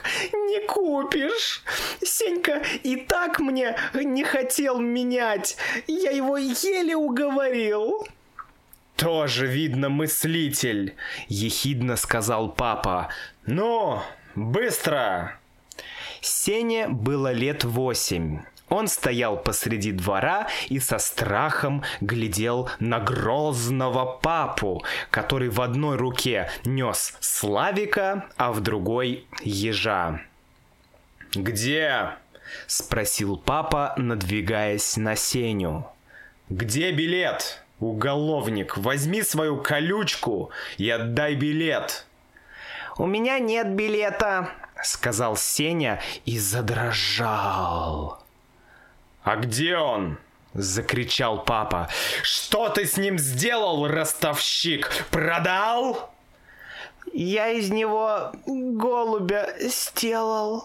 не купишь! Сенька и так мне не хотел менять! Я его еле уговорил. Тоже видно, мыслитель! ехидно сказал папа. Ну, быстро! Сене было лет восемь. Он стоял посреди двора и со страхом глядел на грозного папу, который в одной руке нес Славика, а в другой ежа. «Где?» — спросил папа, надвигаясь на Сеню. «Где билет, уголовник? Возьми свою колючку и отдай билет!» «У меня нет билета!» Сказал Сеня и задрожал. А где он? Закричал папа. Что ты с ним сделал, ростовщик? Продал? Я из него голубя сделал,